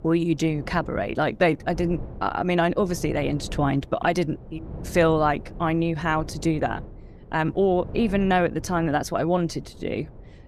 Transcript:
or you do cabaret like they i didn't i mean I, obviously they intertwined but i didn't feel like i knew how to do that um, or even know at the time that that's what i wanted to do